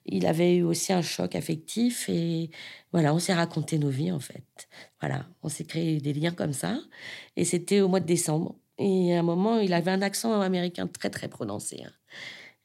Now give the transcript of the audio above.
il avait eu aussi un choc affectif et voilà on s'est raconté nos vies en fait voilà on s'est créé des liens comme ça et c'était au mois de décembre et à un moment il avait un accent américain très très prononcé